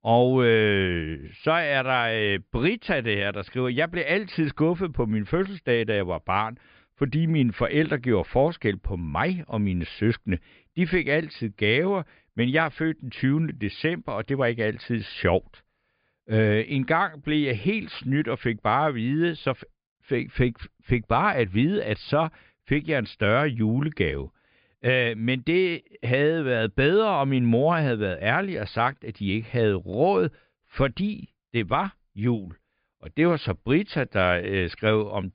Og øh, så er der øh, Brita det her der skriver, jeg blev altid skuffet på min fødselsdag da jeg var barn, fordi mine forældre gjorde forskel på mig og mine søskende. De fik altid gaver, men jeg fødte den 20. december og det var ikke altid sjovt. Øh, en gang blev jeg helt snydt og fik bare at vide, så fik, fik fik bare at vide, at så fik jeg en større julegave. Men det havde været bedre, om min mor havde været ærlig og sagt, at de ikke havde råd, fordi det var jul. Og det var så Britta, der skrev om